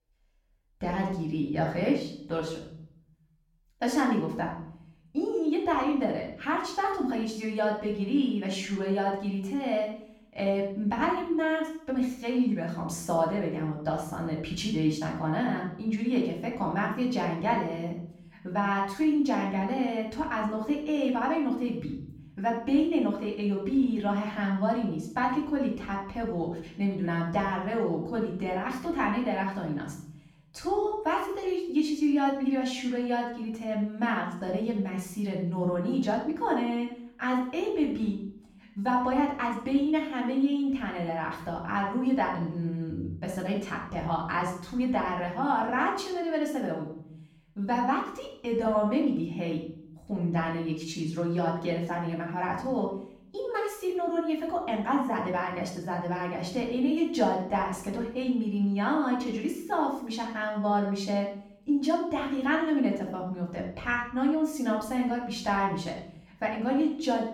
درگیری یاخش درست شد داشتم در میگفتم این یه دلیل داره هرچی وقت تو یه چیزی رو یاد بگیری و شروع یادگیریته برای مغز بهم خیلی بخوام ساده بگم و داستان پیچیده ایش نکنم اینجوریه که فکر کن مغز یه جنگله و توی این جنگله تو از نقطه A با به نقطه B بی و بین نقطه A و B راه همواری نیست بلکه کلی تپه و نمیدونم دره و کلی درخت و تنه درخت و ایناست تو وقتی داری یه چیزی رو یاد میگیری و شروع یادگیری ته مغز داره یه مسیر نورونی ایجاد میکنه از A به B و باید از بین همه ی این تنه درخت ها، از روی به در... این تپه ها از توی دره ها رد چه برسه به اون و وقتی ادامه میدی هی خوندن یک چیز رو یاد گرفتن یه مهارت رو این مسیر نورون فکر انقدر زده برگشته زده برگشته اینه یه جاده است که تو هی میری میای چجوری صاف میشه هموار میشه اینجا دقیقا همین اتفاق میفته پهنای اون سیناپس انگار بیشتر میشه و انگار یه